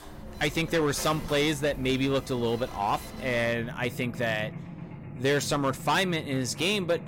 I think there were some plays that maybe looked a little bit off, and I think that. There's some refinement in his game, but